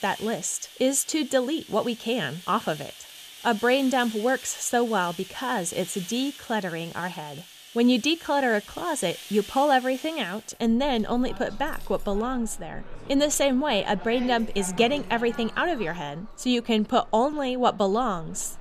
that list is to delete what we can off of it. A brain dump works so well because it's decluttering our head. When you declutter a closet, you pull everything out and then only put back what belongs there. In the same way, a brain dump is getting everything out of your head so you can put only what belongs